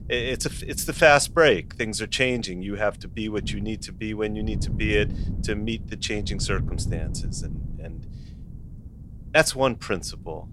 it's, a, it's the fast break things are changing you have to be what you need to be when you need to be it to meet the changing circumstances and and that's one principle